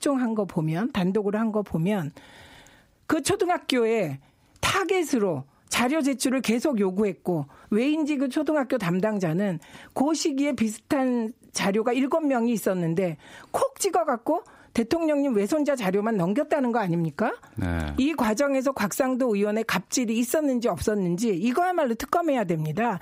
거 보면 단독으로 한거 보면 그 초등학교에 타겟으로 자료 제출을 계속 요구했고 왜인지 그 초등학교 담당자는 그 시기에 비슷한 자료가 7 명이 있었는데 콕 찍어갖고. 대통령님 외손자 자료만 넘겼다는 거 아닙니까? 네. 이 과정에서 곽상도 의원의 갑질이 있었는지 없었는지 이거야말로 특검해야 됩니다.